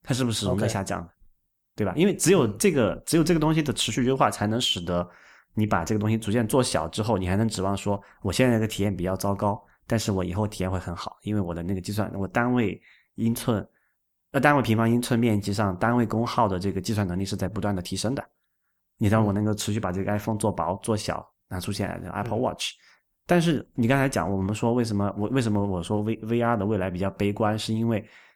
它是不是在下降、okay.？对吧？因为只有这个，只有这个东西的持续优化，才能使得你把这个东西逐渐做小之后，你还能指望说，我现在的体验比较糟糕，但是我以后体验会很好，因为我的那个计算，我单位英寸呃单位平方英寸面积上单位功耗的这个计算能力是在不断的提升的。你让我能够持续把这个 iPhone 做薄做小。那出现 Apple Watch，、嗯、但是你刚才讲，我们说为什么我为什么我说 V V R 的未来比较悲观，是因为